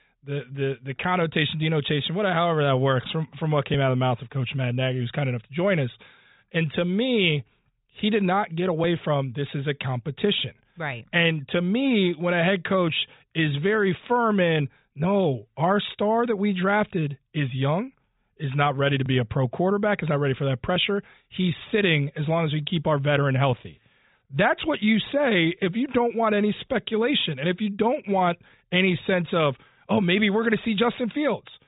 the the, the connotation, denotation, whatever, however that works, from from what came out of the mouth of Coach madnag who was kind enough to join us. And to me, he did not get away from this is a competition. Right. And to me, when a head coach is very firm in, no, our star that we drafted is young. Is not ready to be a pro quarterback, is not ready for that pressure. He's sitting as long as we keep our veteran healthy. That's what you say if you don't want any speculation and if you don't want any sense of, oh, maybe we're going to see Justin Fields.